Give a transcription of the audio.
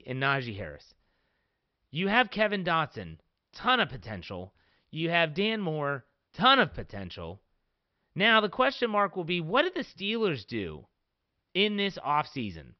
in Najee Harris. You have Kevin Dotson, ton of potential. You have Dan Moore, ton of potential. Now the question mark will be what do the Steelers do in this offseason?